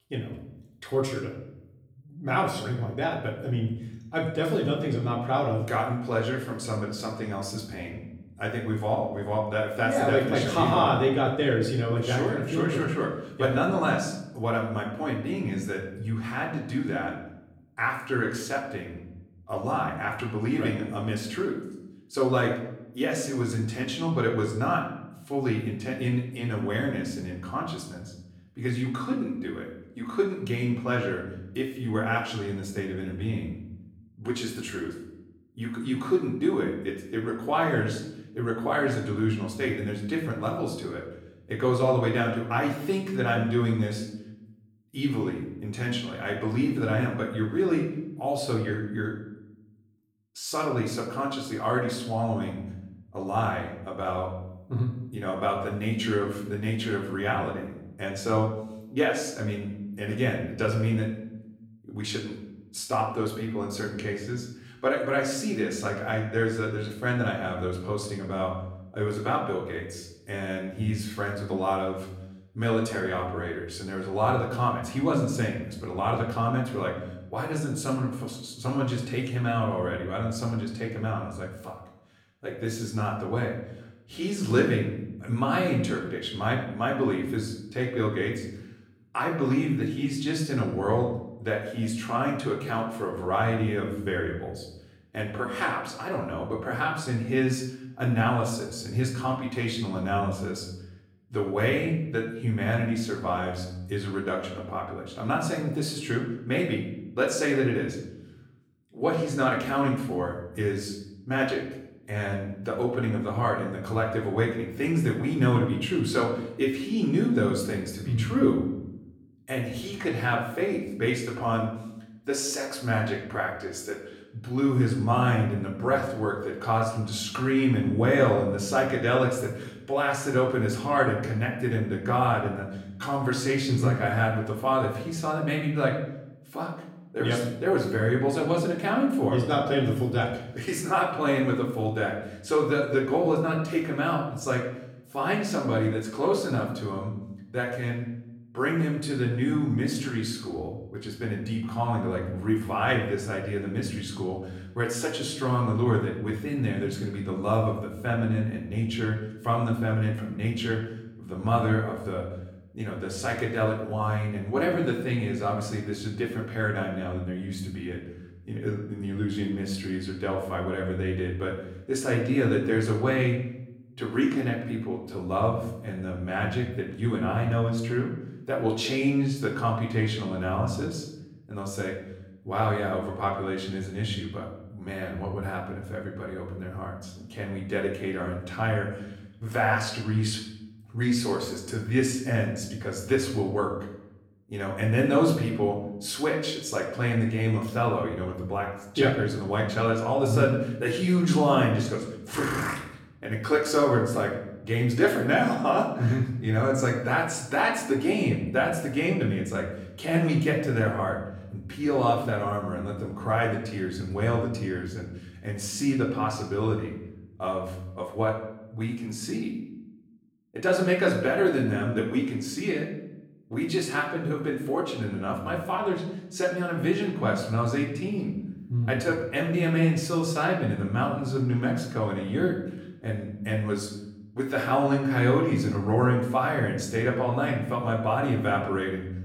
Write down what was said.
you know tortured a mouse or anything like that, but I mean, I've definitely done things I'm not proud of. Gotten pleasure from somebody, something else's pain. I think we've all, we've all that, if that's yeah, the like, definition. Like, ha, evil, ha they got theirs, you know, like that sure, kind of feeling. Sure, like, sure, sure. Like, but yeah. nonetheless, what I'm, my point being is that you had to do that after accepting a lie, after believing right. a mistruth. So, like, yes, it was intentional, but it was not fully inten- in, in awareness and in consciousness because you couldn't do it. You couldn't gain pleasure if you were actually in the state of inner being, which is the truth you You couldn't do it it it requires it requires a delusional state, and there's different levels to it. It goes all the way down to I think that I'm doing this evilly intentionally, I believe that I am, but you're really also you're you're subtly subconsciously already swallowing a lie about mm-hmm. you know about the nature of the nature of reality, and so yes, I mean, and again, it doesn't mean that we shouldn't stop those people in certain cases but i but i see this like i there's a there's a friend that i have that was posting about it was about bill gates and he's friends with a lot of military operators and there was a lot of the comments he wasn't saying this but a lot of the comments were like why doesn't someone someone just take him out already why don't someone just take him out and i was like fuck like this is not the way he's living my interpretation my my belief is take bill gates I believe that he's just in a world that he's trying to account for a variety of variables. And perhaps, I don't know, but perhaps in his analysis, in his computational analysis, the way that humanity survives is a reduction of population. I'm not saying that this is true. Maybe. Let's say that it is. What he's not accounting for is magic and the opening of the heart and the collective awakening, things that we know to be true. So if he knew those things to be mm. true, and he could have faith based upon the sex magic practice that blew his mind and the breath work that caused him to scream and wail and the psychedelics that blasted open his heart and connected him to God and the conversations mm-hmm. like I had with the Father. If he saw that maybe he'd be like, fuck, there was yep. there was variables I wasn't accounting for. He's not playing with a full deck. He's not playing with a full deck. So the the goal is not take him out. It's like find somebody that's close enough to him that can. Bring him to the new mystery school, which has been a deep calling to like revive this idea of the mystery school, where it's such a strong allure that within there, there's going to be the love of the feminine and nature from the feminine, from nature, of the mother, of the you know the psychedelic wine and whatever the thing is. Obviously, this is a different paradigm now than there used to be it you know, in the illusion Mysteries or Delphi, whatever they did. But this idea that there's a way to reconnect people to love and the magic that you and I know is true that will change the computational analysis and they'll say wow yeah overpopulation is an issue but man what would happen if everybody opened their hearts and can we dedicate our entire vast res- resources to this ends because this will work you know and then those people switch it's like playing the game othello you know with the black checkers yeah. and the white cellars all of a sudden mm-hmm. the huge line just goes and it clicks over and it's like Game's different now, huh? Mm-hmm. You know, it's like that's that's the game. That's the game to me. It's like, can we get to their heart and peel off that armor and let them cry the tears and wail the tears and and see the possibility of of what we can see. It doesn't make us better than them that we can see it. We just happen to have been fortunate enough. My father sent me on a vision quest when I was 18. Mm. I took MDMA and psilocybin in the mountains of New Mexico in a yurt and and was with the howling coyotes and a roaring fire and stayed up all night and felt my body evaporating